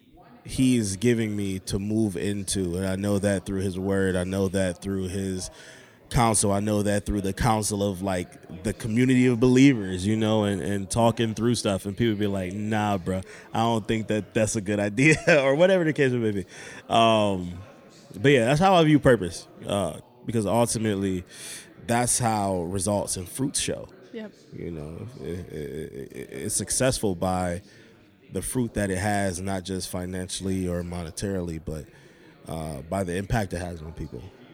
He's giving me to move into, and I know that through His word, I know that through His. Council, I know that through the council of like the community of believers, you know, and, and talking through stuff, and people be like, nah, bro, I don't think that that's a good idea or whatever the case may be. Um, But yeah, that's how I view purpose Uh, because ultimately that's how results and fruits show. Yep. You know, it, it, it, it's successful by the fruit that it has, not just financially or monetarily, but uh by the impact it has on people.